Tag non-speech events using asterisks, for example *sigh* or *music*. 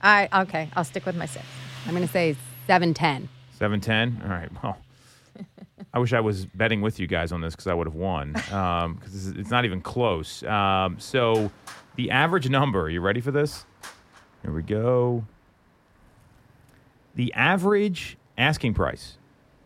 I okay. I'll stick with my six. I'm going to say seven ten. Seven ten. All right. Well. *laughs* I wish I was betting with you guys on this because I would have won because um, it's not even close. Um, so, the average number, are you ready for this? Here we go. The average asking price